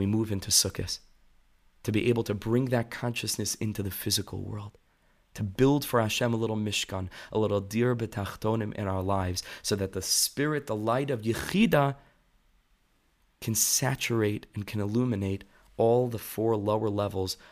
move into Sukkot, to be able to bring that consciousness into the physical world, to build for Hashem a little Mishkan, a little Dir Betachtonim in our lives, so that the spirit, the light of Yichida, can saturate and can illuminate. All the four lower levels